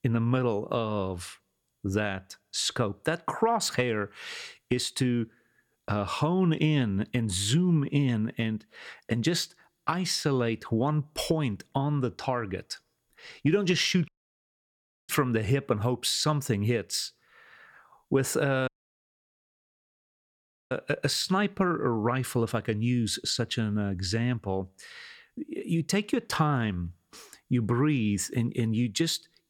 in the middle of that scope. That crosshair is to uh, hone in and zoom in, and and just isolate one point on the target. You don't just shoot from the hip and hope something hits. With a, a sniper or rifle, if I can use such an example, you take your time, you breathe, and, and you just